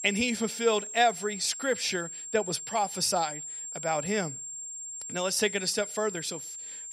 And he fulfilled every scripture that was prophesied about him. Now let's take it a step further. So,